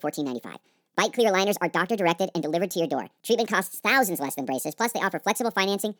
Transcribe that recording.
$14.95 bite clear aligners are doctor directed and delivered to your door treatment costs thousands less than braces plus they offer flexible financing